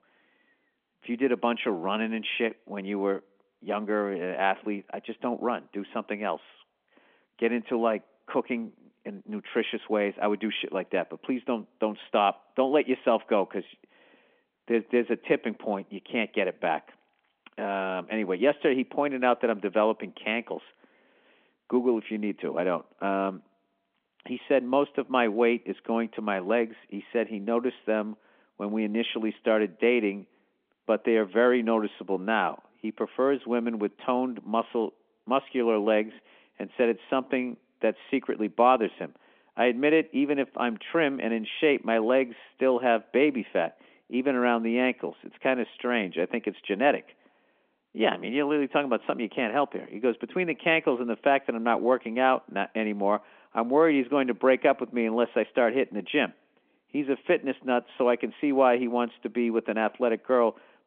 If you did a bunch of running and shit when you were younger, an athlete, I just don't run. Do something else. Get into like cooking in nutritious ways. I would do shit like that. But please don't don't stop. Don't let yourself go because there's, there's a tipping point. You can't get it back. Um, anyway, yesterday he pointed out that I'm developing cankles. Google if you need to. I don't. Um, he said most of my weight is going to my legs. He said he noticed them when we initially started dating but they are very noticeable now he prefers women with toned muscle, muscular legs and said it's something that secretly bothers him i admit it even if i'm trim and in shape my legs still have baby fat even around the ankles it's kind of strange i think it's genetic yeah i mean you're literally talking about something you can't help here he goes between the cankles and the fact that i'm not working out not anymore i'm worried he's going to break up with me unless i start hitting the gym he's a fitness nut so i can see why he wants to be with an athletic girl